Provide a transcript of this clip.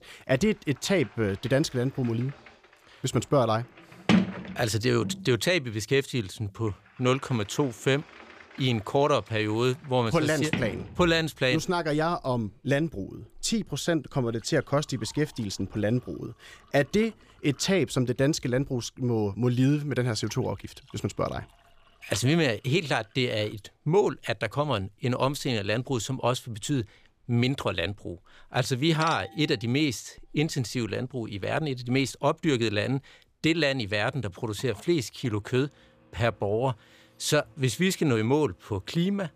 Er det et tab, det danske landbrug må lide, hvis man spørger dig? Altså, det er, jo, det er jo tab i beskæftigelsen på 0,25 i en kortere periode, hvor man... På så landsplan. Siger, på landsplan. Nu snakker jeg om landbruget. 10% procent kommer det til at koste i beskæftigelsen på landbruget. Er det et tab, som det danske landbrug må, må lide med den her CO2-afgift, hvis man spørger dig? Altså, vi med, helt klart, det er et mål, at der kommer en, en omstilling af landbruget, som også vil betyde mindre landbrug. Altså, vi har et af de mest intensive landbrug i verden, et af de mest opdyrkede lande, det land i verden, der producerer flest kilo kød per borger. Så hvis vi skal nå i mål på klima,